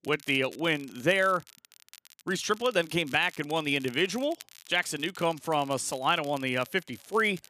the uh, win there. Reese triplet then came back and won the individual. Jackson Newcomb from uh, Salina won the 50-free. Uh,